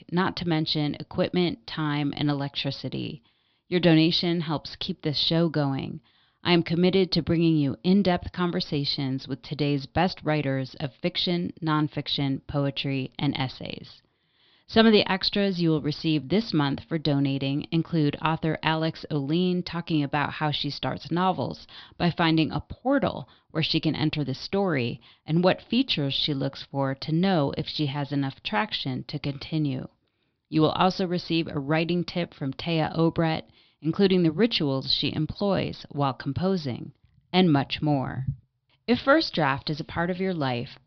not to mention equipment, time, and electricity. Your donation helps keep this show going. I am committed to bringing you in-depth conversations with today's best writers of fiction, nonfiction, poetry, and essays. Some of the extras you will receive this month for donating include author Alex Oline talking about how she starts novels by finding a portal where she can enter the story and what features she looks for to know if she has enough traction to continue. You will also receive a writing tip from Taya Obrecht Including the rituals she employs while composing, and much more. If First Draft is a part of your life,